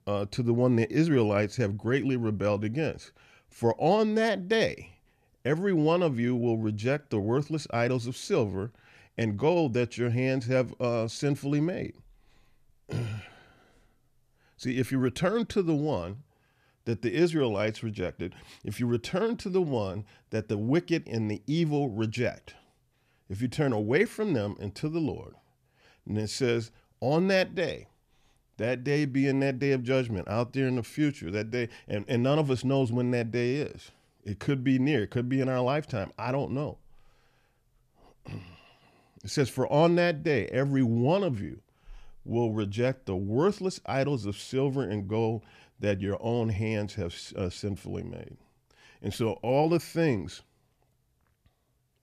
uh, to the one the Israelites have greatly rebelled against, for on that day, every one of you will reject the worthless idols of silver and gold that your hands have uh, sinfully made." See, if you return to the one that the Israelites rejected, if you return to the one that the wicked and the evil reject, if you turn away from them and to the Lord, and it says, on that day, that day being that day of judgment out there in the future, that day, and, and none of us knows when that day is. It could be near, it could be in our lifetime. I don't know. It says, for on that day, every one of you will reject the worthless idols of silver and gold that your own hands have uh, sinfully made. And so all the things